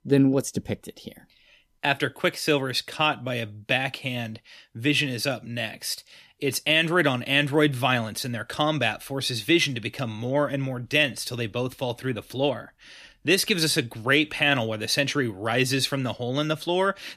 than what's depicted here. After Quicksilver is caught by a backhand, Vision is up next. It's android on android violence, and their combat forces Vision to become more and more dense till they both fall through the floor this gives us a great panel where the sentry rises from the hole in the floor